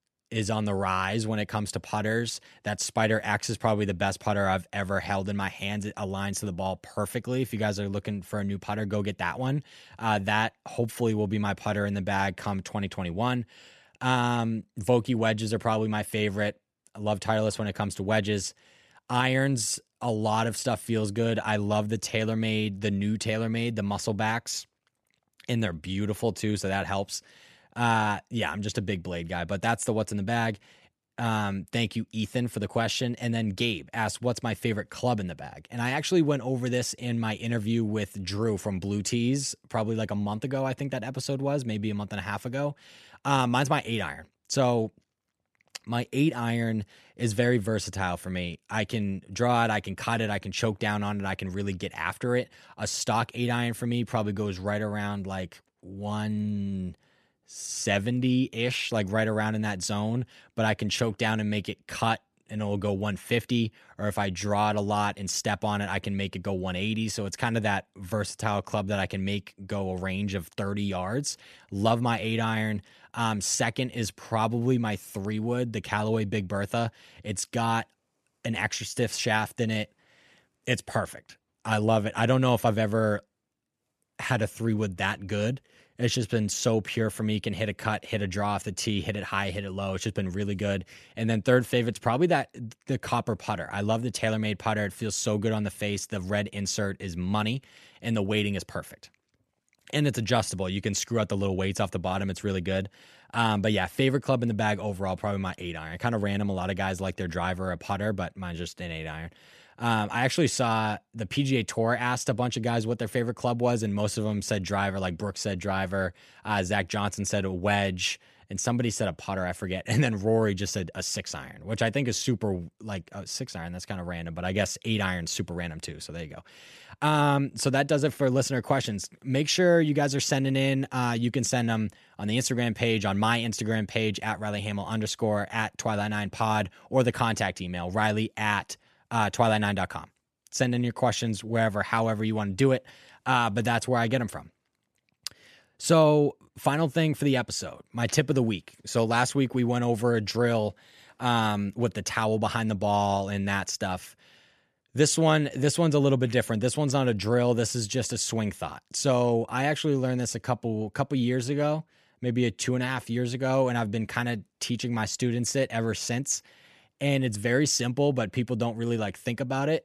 is on the rise when it comes to putters. That spider X is probably the best putter I've ever held in my hands. It aligns to the ball perfectly. If you guys are looking for a new putter, go get that one. Uh that hopefully will be my putter in the bag come 2021. Um, Vokey wedges are probably my favorite. I love tireless when it comes to wedges. Irons, a lot of stuff feels good. I love the tailor made, the new tailor made, the muscle backs, and they're beautiful too. So that helps uh yeah i'm just a big blade guy but that's the what's in the bag um thank you ethan for the question and then gabe asked what's my favorite club in the bag and i actually went over this in my interview with drew from blue tees probably like a month ago i think that episode was maybe a month and a half ago uh, mine's my eight iron so my eight iron is very versatile for me i can draw it i can cut it i can choke down on it i can really get after it a stock eight iron for me probably goes right around like one 70-ish like right around in that zone, but I can choke down and make it cut and it'll go 150 or if I draw it a lot and step on it I can make it go 180, so it's kind of that versatile club that I can make go a range of 30 yards. Love my 8 iron. Um second is probably my 3 wood, the Callaway Big Bertha. It's got an extra stiff shaft in it. It's perfect. I love it. I don't know if I've ever had a 3 wood that good it's just been so pure for me you can hit a cut hit a draw off the tee hit it high hit it low it's just been really good and then third favorite's probably that the copper putter i love the tailor made putter it feels so good on the face the red insert is money and the weighting is perfect and it's adjustable. You can screw out the little weights off the bottom. It's really good. Um, but yeah, favorite club in the bag overall, probably my eight iron. Kind of random. A lot of guys like their driver, a putter, but mine's just an eight iron. Um, I actually saw the PGA Tour asked a bunch of guys what their favorite club was, and most of them said driver. Like Brooks said driver. Uh, Zach Johnson said a wedge, and somebody said a putter. I forget. And then Rory just said a six iron, which I think is super like a oh, six iron. That's kind of random, but I guess eight iron super random too. So there you go. Um, so that does it for listener questions. Make sure you guys are sending in. Uh, you can send them on the Instagram page, on my Instagram page, at Riley Hamill underscore at Twilight Nine Pod, or the contact email, Riley at uh, twilight9.com. Send in your questions wherever, however you want to do it, uh, but that's where I get them from. So, final thing for the episode my tip of the week. So, last week we went over a drill um, with the towel behind the ball and that stuff. This one, this one's a little bit different. This one's not a drill. This is just a swing thought. So I actually learned this a couple, couple years ago, maybe a two and a half years ago, and I've been kind of teaching my students it ever since. And it's very simple, but people don't really like think about it.